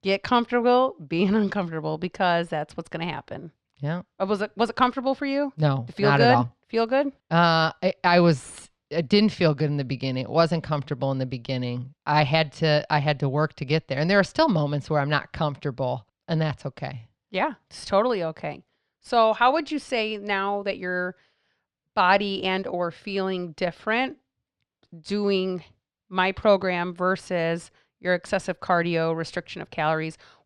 Get comfortable being uncomfortable because that's what's gonna happen. Yeah. Uh, was it was it comfortable for you? No. You feel not good? At all. Feel good? Uh I, I was it didn't feel good in the beginning. It wasn't comfortable in the beginning. i had to I had to work to get there. And there are still moments where I'm not comfortable, and that's okay, yeah, it's totally okay. So how would you say now that your body and or feeling different doing my program versus your excessive cardio restriction of calories?